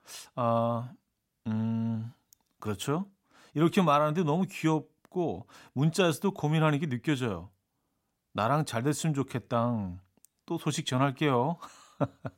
아, 음, 그렇죠? 이렇게 말하는데 너무 귀엽고 문자에서도 고민하는 게 느껴져요. 나랑 잘 됐으면 좋겠다. 또 소식 전할게요.